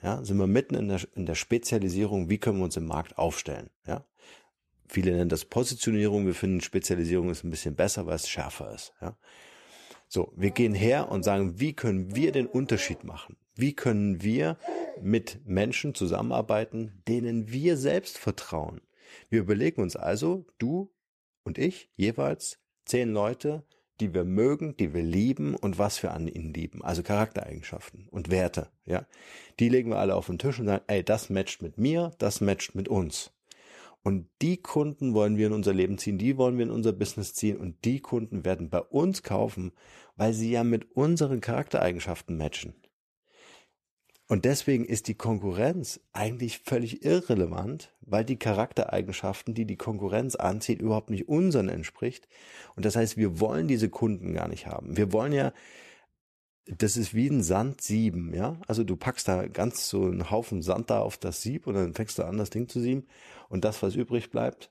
Ja? Sind wir mitten in der, in der Spezialisierung, wie können wir uns im Markt aufstellen. Ja? Viele nennen das Positionierung, wir finden, Spezialisierung ist ein bisschen besser, weil es schärfer ist. Ja? So, wir gehen her und sagen: Wie können wir den Unterschied machen? Wie können wir mit Menschen zusammenarbeiten, denen wir selbst vertrauen? Wir überlegen uns also, du und ich jeweils, zehn Leute, die wir mögen, die wir lieben und was wir an ihnen lieben, also Charaktereigenschaften und Werte, ja. Die legen wir alle auf den Tisch und sagen, ey, das matcht mit mir, das matcht mit uns. Und die Kunden wollen wir in unser Leben ziehen, die wollen wir in unser Business ziehen und die Kunden werden bei uns kaufen, weil sie ja mit unseren Charaktereigenschaften matchen. Und deswegen ist die Konkurrenz eigentlich völlig irrelevant, weil die Charaktereigenschaften, die die Konkurrenz anzieht, überhaupt nicht unseren entspricht. Und das heißt, wir wollen diese Kunden gar nicht haben. Wir wollen ja, das ist wie ein Sand sieben, ja? Also du packst da ganz so einen Haufen Sand da auf das Sieb und dann fängst du an, das Ding zu sieben. Und das, was übrig bleibt,